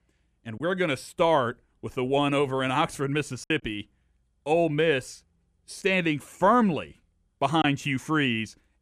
and we're going to start with the one over in Oxford, Mississippi. Ole Miss standing firmly behind Hugh Freeze